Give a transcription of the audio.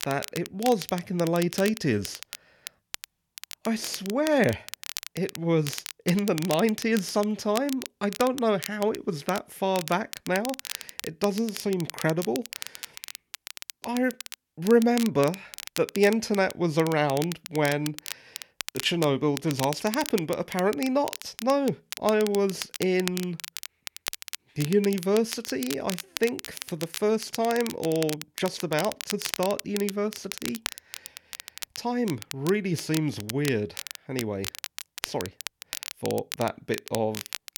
that it was back in the late 80s. I swear it was in the 90s sometime. I don't know how it was that far back now. It doesn't seem credible. I remember that the internet was around when the chernobyl disaster happened, but apparently not. no, i was in the university, i think, for the first time, or just about to start university. time really seems weird. anyway, sorry for that bit of